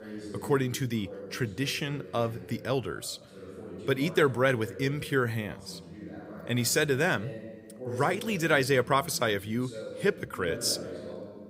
according to the tradition of the elders, but eat their bread with impure hands? And he said to them, Rightly did Isaiah prophesy of you hypocrites.